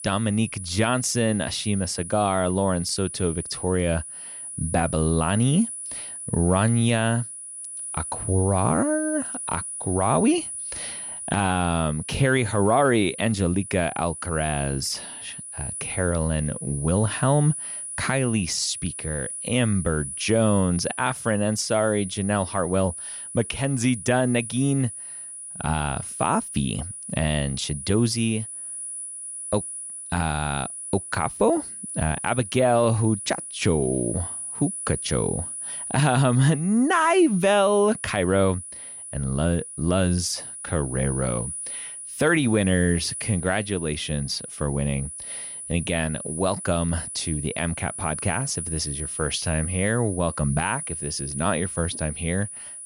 Dominic Johnson, Ashima Sagar, Lauren Soto, Victoria Babilani. Rania Akwarar? Akrawi, um, Carrie Harari, Angelica Alcaraz, uh, Carolyn Wilhelm, Kylie Speaker, Amber Jones, Afrin Ansari, Janelle Hartwell, Mackenzie Dunn, Nagin uh, Fafi, and Shadozi o- uh, Okafo, uh, Abigail Huchacho, Pukacho, um, Nivel Cairo, and Luz Carrero. Thirty winners! Congratulations for winning! And again, welcome to the MCAT podcast. If this is your first time here, welcome back. If this is not your first time here,